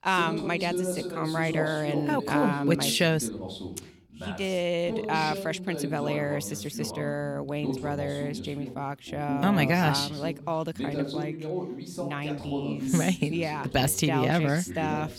um, my dad's a sitcom writer and oh, cool. um, which shows he did uh, Fresh Prince of Bel Air, Sister Sister, Wayne's Brothers, Jamie Fox show. Oh my gosh! Um, like all the kind of like nineties, Right. yeah, the best TV ever stuff.